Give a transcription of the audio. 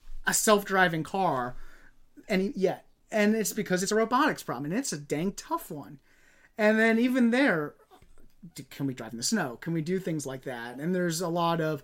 a self-driving car any yet and it's because it's a robotics problem and it's a dang tough one. And then even there, can we drive in the snow? Can we do things like that? And there's a lot of